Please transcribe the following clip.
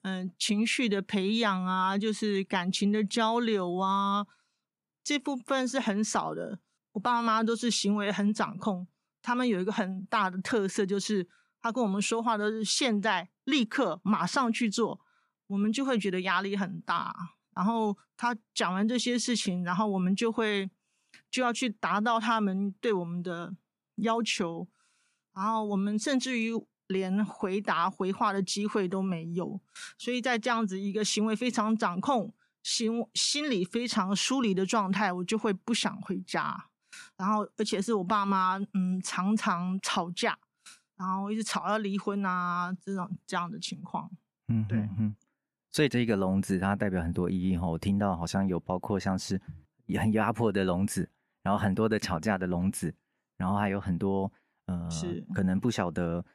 情绪的培养啊，就是感情的交流啊，这部分是很少的。我爸爸妈妈都是行为很掌控，他们有一个很大的特色，就是他跟我们说话都是现在、立刻、马上去做，我们就会觉得压力很大。然后他讲完这些事情，然后我们就会就要去达到他们对我们的要求，然后我们甚至于。连回答回话的机会都没有，所以在这样子一个行为非常掌控、心心非常疏离的状态，我就会不想回家。然后，而且是我爸妈嗯常常吵架，然后一直吵要离婚啊这种这样的情况。嗯，对，所以这个笼子它代表很多意义哈。我听到好像有包括像是很压迫的笼子，然后很多的吵架的笼子，然后还有很多呃，是可能不晓得。